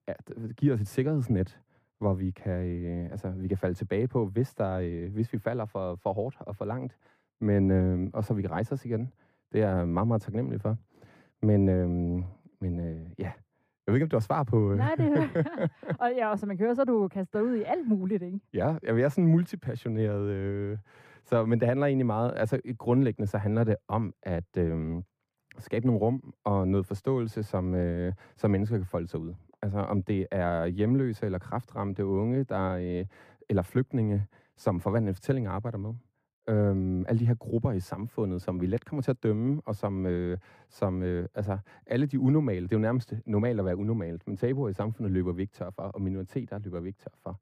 ja, giver os et sikkerhedsnet, hvor vi kan, øh, altså, vi kan falde tilbage på, hvis der øh, hvis vi falder for, for hårdt og for langt, men, øh, og så vi kan rejse os igen. Det er jeg meget, meget taknemmelig for. Men, øh, men øh, ja. Jeg ved ikke om du har svar på. Nej ja, det. Hører jeg. og ja, og så man kører så du kaster ud i alt muligt, ikke? Ja, jeg er sådan en multipassioneret, så, men det handler egentlig meget, altså i grundlæggende så handler det om at øh, skabe nogle rum og noget forståelse, som, øh, som mennesker kan folde sig ud. Altså om det er hjemløse eller kraftramte unge der er, øh, eller flygtninge, som forventede fortælling arbejder med. Um, alle de her grupper i samfundet, som vi let kommer til at dømme, og som, uh, som uh, altså, alle de unormale, det er jo nærmest normalt at være unormalt, men tabuer i samfundet løber vi ikke tør for, og minoriteter løber vi ikke tør for,